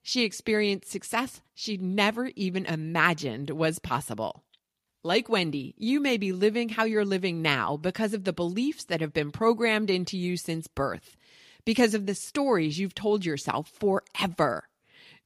she experienced success she'd never even imagined was possible. Like Wendy, you may be living how you're living now because of the beliefs that have been programmed into you since birth. Because of the stories you've told yourself forever.